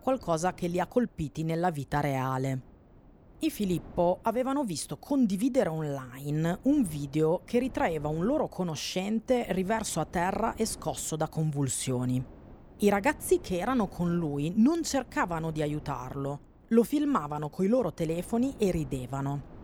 qualcosa che li ha colpiti nella vita reale. I Filippo avevano visto condividere online un video che ritraeva un loro conoscente riverso a terra e scosso da convulsioni. I ragazzi che erano con lui non cercavano di aiutarlo, lo filmavano coi loro telefoni e ridevano.